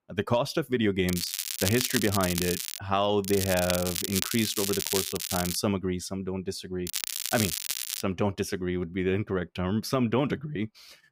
the cost of video games the history behind it, how they have increased over the course of time. Some agree, some don't disagree. I mean, some don't disagree would be the incorrect term. Some don't agree,